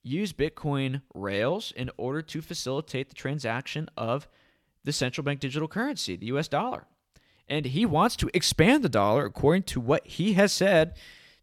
use Bitcoin rails in order to facilitate the transaction of the central bank digital currency, the US dollar. And he wants to expand the dollar according to what he has said